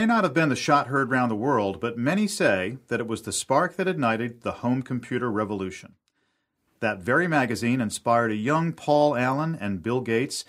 not have been the shot heard round the world, but many say that it was the spark that ignited the home computer revolution. That very magazine inspired a young Paul Allen and Bill Gates